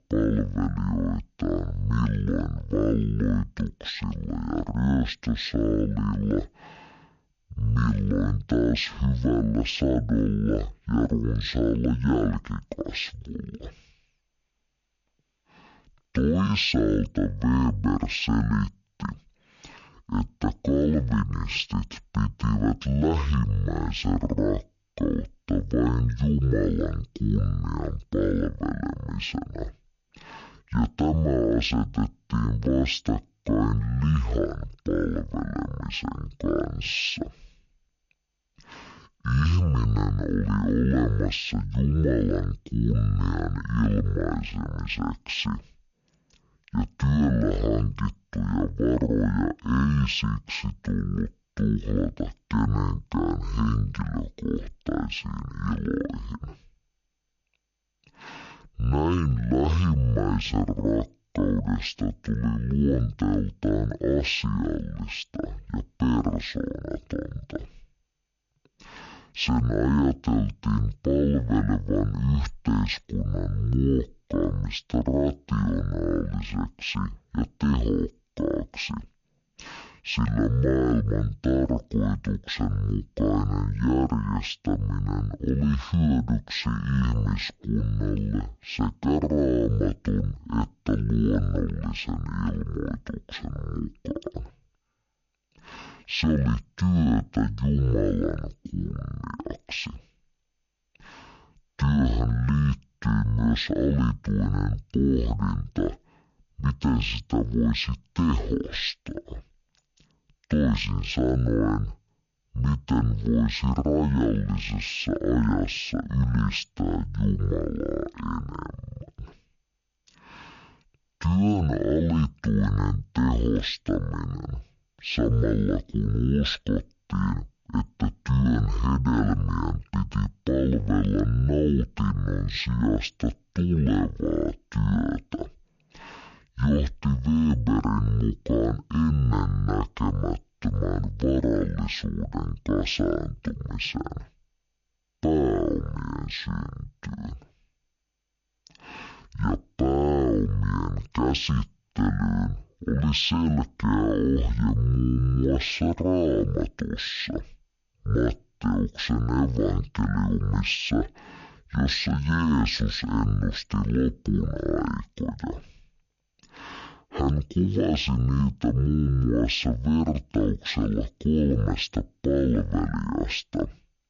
palvelijoitaan milloin valloituksilla ja ryöstösaalilla, milloin taas hyvällä sadolla ja runsaalla jälkikasvulla. Toisaalta Weber selitti, että kalvinistit pitivät lähimmäisen rakkautta vain Jumalan kunnian palvelemisena, ja tämä asetettiin vastakkain lihan palvelemisen kanssa. Ihminen oli olemassa Jumalan kunnian ilmaisemiseksi, ja työllä hankittuja varoja ei siksi tullut tuhlata kenenkään henkilökohtaisiin iloihin. Näin lähimmäisen rakkaudesta tuli luonteeltaan asiallista ja persoonatonta. Sen ajateltiin palvelevan yhteiskunnan muokkaamista rationaaliseksi ja tehokkaaksi, sillä maailman tarkoituksen mukainen järjestäminen oli hyödyksi ihmiskunnalle sekä raamatun että luonnollisen ilmoituksen mukaan. Se oli työtä Jumalan kunniaksi. Työhön liittyi myös alituinen pohdinta, miten sitä voisi tehostaa, toisin sanoen, miten voisi rajallisessa ajassa ylistää jumalaa enemmän. Työn alituinen tehostaminen, samalla kun uskottiin, että työn hedelmien piti palvella nautinnon sijasta tulevaa työtä, johti Weberin mukaan ennen näkemättömän varallisuuden kasaantumisen, pääomien syntyyn. Ja pääomien käsittelyyn oli selkeä ohje muun muassa raamatussa. Matteuksen evankeliumissa, jossa Jeesus ennusti lopun aikoja. Hän kuvasi niitä muun muassa vertauksella kolmesta palvelijasta,